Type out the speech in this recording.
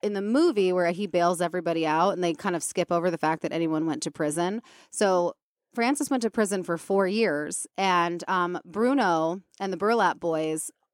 in the movie where he bails everybody out, and they kind of skip over the fact that anyone went to prison. So Francis went to prison for four years, and um, Bruno and the Burlap Boys